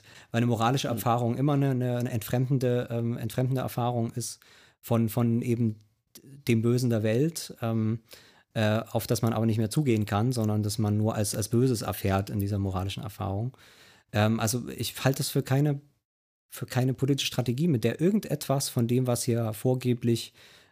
Weil eine moralische mhm. Erfahrung immer eine, eine entfremdende, ähm, entfremdende Erfahrung ist von, von eben dem Bösen der Welt, ähm, äh, auf das man aber nicht mehr zugehen kann, sondern dass man nur als, als Böses erfährt in dieser moralischen Erfahrung. Ähm, also, ich halte das für keine, für keine politische Strategie, mit der irgendetwas von dem, was hier vorgeblich